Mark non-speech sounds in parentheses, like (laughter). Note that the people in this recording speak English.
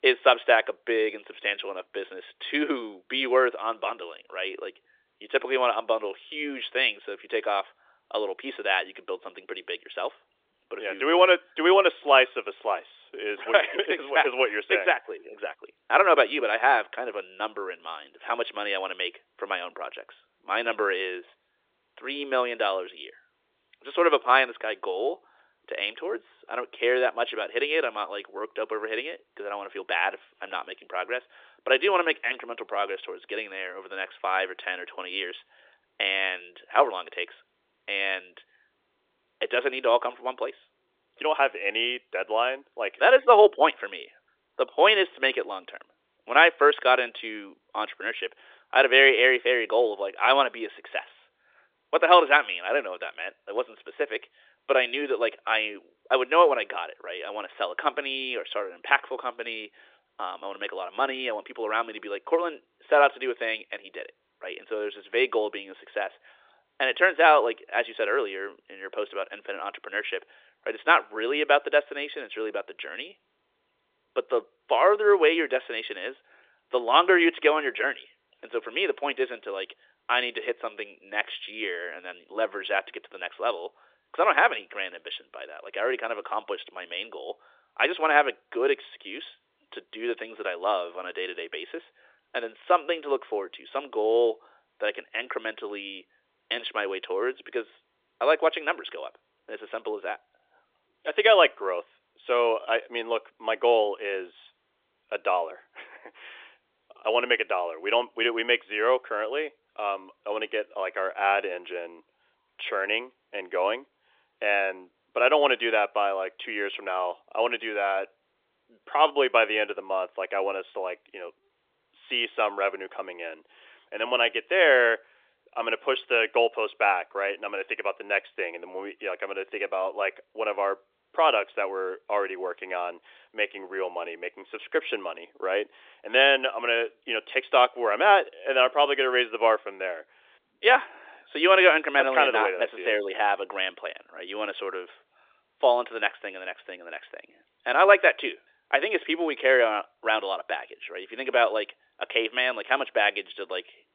is Substack a big and substantial enough business to be worth unbundling? Right? Like you typically want to unbundle huge things. So if you take off a little piece of that, you could build something pretty big yourself. But if yeah. you, do we want to do we want a slice of a slice? Is right? what you, is, (laughs) exactly. what, is what you're saying? Exactly. Exactly. I don't know about you, but I have kind of a number in mind of how much money I want to make for my own projects. My number is three million dollars a year just sort of a pie-in-the-sky goal to aim towards i don't care that much about hitting it i'm not like worked up over hitting it because i don't want to feel bad if i'm not making progress but i do want to make incremental progress towards getting there over the next five or ten or 20 years and however long it takes and it doesn't need to all come from one place you don't have any deadline like that is the whole point for me the point is to make it long term when i first got into entrepreneurship i had a very airy-fairy goal of like i want to be a success what the hell does that mean? I don't know what that meant. It wasn't specific, but I knew that like I I would know it when I got it, right? I want to sell a company or start an impactful company. Um, I want to make a lot of money. I want people around me to be like Cortland. Set out to do a thing, and he did it, right? And so there's this vague goal of being a success, and it turns out like as you said earlier in your post about infinite entrepreneurship, right? It's not really about the destination. It's really about the journey. But the farther away your destination is, the longer you have to go on your journey. And so for me, the point isn't to like. I need to hit something next year and then leverage that to get to the next level because I don't have any grand ambition by that. Like I already kind of accomplished my main goal. I just want to have a good excuse to do the things that I love on a day-to-day basis and then something to look forward to, some goal that I can incrementally inch my way towards because I like watching numbers go up. And it's as simple as that. I think I like growth. So I mean, look, my goal is a dollar. (laughs) I want to make a dollar. We don't we do, we make 0 currently. Um, I want to get like our ad engine churning and going, and but I don't want to do that by like two years from now. I want to do that probably by the end of the month. Like I want us to like you know see some revenue coming in, and then when I get there, I'm gonna push the goalpost back right, and I'm gonna think about the next thing, and then when we you know, like I'm gonna think about like one of our. Products that we're already working on, making real money, making subscription money, right? And then I'm gonna, you know, take stock where I'm at, and then I'm probably gonna raise the bar from there. Yeah. So you want to go incrementally, kind of and not necessarily have a grand plan, right? You want to sort of fall into the next thing and the next thing and the next thing. And I like that too. I think as people, we carry around a lot of baggage, right? If you think about like a caveman, like how much baggage did like